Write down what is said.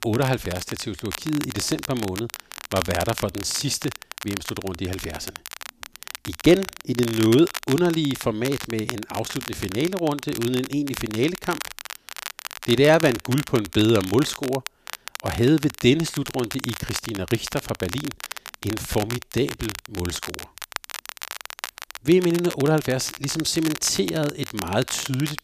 da Teoslovakiet i december måned var værter for den sidste VM-slutrunde i 70'erne. Igen i det noget underlige format med en afsluttende finalerunde uden en egentlig kamp. Det er der, vandt guld på en bedre målscore, og havde ved denne slutrunde i Christina Richter fra Berlin en formidabel målscore. VM 1978 ligesom cementerede et meget tydeligt